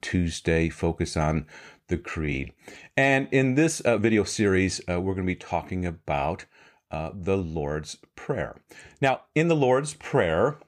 Tuesday, focus on the Creed. And in this uh, video series, uh, we're going to be talking about uh, the Lord's Prayer. Now, in the Lord's Prayer,